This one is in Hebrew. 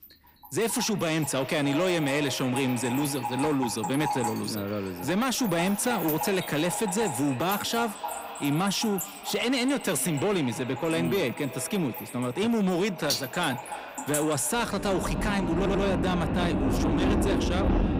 זה איפשהו באמצע אוקיי אני לא אהיה מאלה שאומרים זה לוזר זה לא לוזר באמת זה לא לוזר לא, לא זה לוזר. משהו באמצע הוא רוצה לקלף את זה והוא בא עכשיו עם משהו שאין יותר סימבולי מזה בכל mm. ה-NBA כן תסכימו איתי זאת אומרת ת... אם הוא מוריד את הזקן. והוא עשה החלטה, הוא חיכה אם הוא לא ידע מתי, הוא שומר את זה עכשיו,